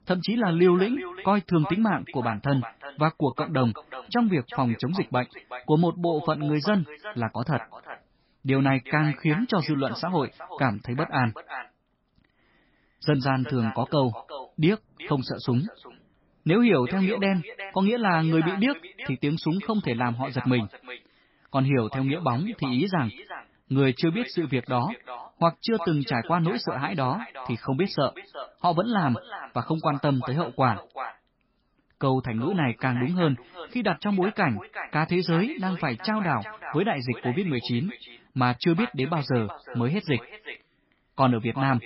thậm chí là liều lĩnh coi thường tính mạng của bản thân và của cộng đồng trong việc phòng chống dịch bệnh của một bộ phận người dân là có thật. Điều này càng khiến cho dư luận xã hội cảm thấy bất an Dân gian thường có câu Điếc không sợ súng Nếu hiểu theo nghĩa đen Có nghĩa là người bị điếc Thì tiếng súng không thể làm họ giật mình Còn hiểu theo nghĩa bóng thì ý rằng Người chưa biết sự việc đó Hoặc chưa từng trải qua nỗi sợ hãi đó Thì không biết sợ Họ vẫn làm và không quan tâm tới hậu quả Câu thành ngữ này càng đúng hơn Khi đặt trong bối cảnh Cả thế giới đang phải trao đảo Với đại dịch Covid-19 Mà chưa biết đến bao giờ mới hết dịch Còn ở Việt Nam